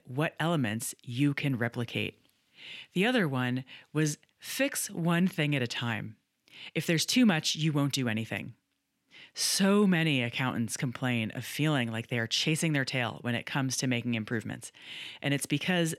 what elements you can replicate. The other one was fix one thing at a time. If there's too much, you won't do anything. So many accountants complain of feeling like they are chasing their tail when it comes to making improvements. And it's because